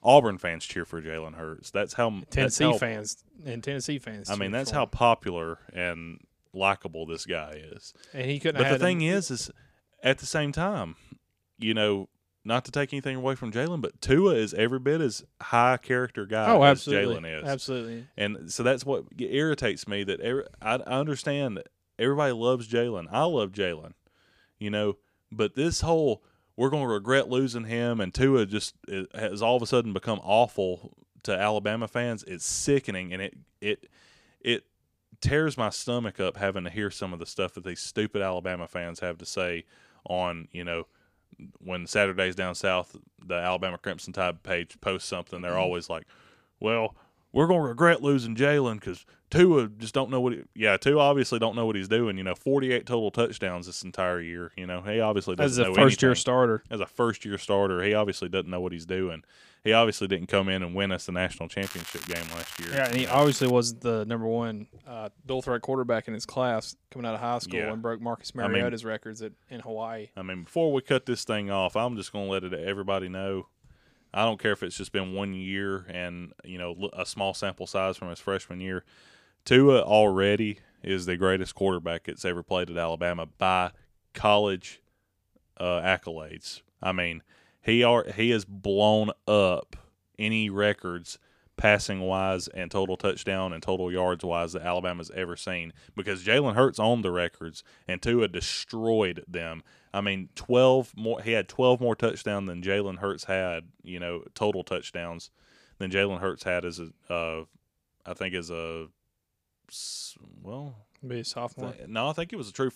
Auburn fans cheer for Jalen Hurts. That's how Tennessee that's how, fans and Tennessee fans. I mean cheer that's for him. how popular and. Likeable, this guy is, and he couldn't. But have the thing him. is, is at the same time, you know, not to take anything away from Jalen, but Tua is every bit as high character guy oh, as Jalen is, absolutely. And so that's what irritates me. That every, I, I understand that everybody loves Jalen. I love Jalen, you know. But this whole we're gonna regret losing him, and Tua just it has all of a sudden become awful to Alabama fans. It's sickening, and it, it, it. Tears my stomach up having to hear some of the stuff that these stupid Alabama fans have to say on, you know, when Saturdays down south, the Alabama Crimson Tide page posts something. They're mm-hmm. always like, well, we're going to regret losing Jalen because. Two just don't know what – yeah, two obviously don't know what he's doing. You know, 48 total touchdowns this entire year. You know, he obviously doesn't As a first-year starter. As a first-year starter, he obviously doesn't know what he's doing. He obviously didn't come in and win us the national championship game last year. Yeah, and he know. obviously was the number one uh, dual threat quarterback in his class coming out of high school yeah. and broke Marcus Mariota's I mean, records at, in Hawaii. I mean, before we cut this thing off, I'm just going to let everybody know I don't care if it's just been one year and, you know, a small sample size from his freshman year. Tua already is the greatest quarterback that's ever played at Alabama by college uh, accolades. I mean, he are he has blown up any records passing wise and total touchdown and total yards wise that Alabama's ever seen because Jalen Hurts owned the records and Tua destroyed them. I mean, twelve more. He had twelve more touchdowns than Jalen Hurts had. You know, total touchdowns than Jalen Hurts had as a uh, I think as a well... Be a sophomore? Th- no, I think he was a true